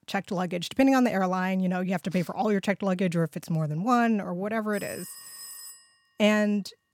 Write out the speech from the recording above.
uh, checked luggage. Depending on the airline, you know, you have to pay for all your checked luggage, or if it's more than one, or whatever it is. And